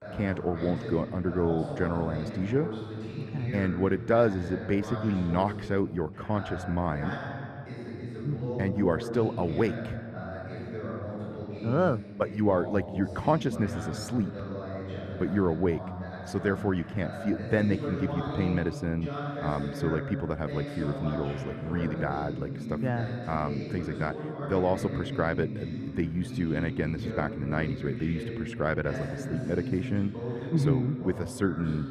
can't or won't go undergo general anesthesia. Okay. And what it does is it basically knocks out your conscious mind, mm-hmm. and you are still awake. Ugh. but you are like your consciousness is asleep but you're awake so therefore you can't feel then they can give you the pain medicine um so like people that have like fear of needles like really bad like stuff yeah um things like that they'll also prescribe it and they used to and again this was back in the 90s right they used to prescribe it as like a sleep medication mm-hmm. so with a certain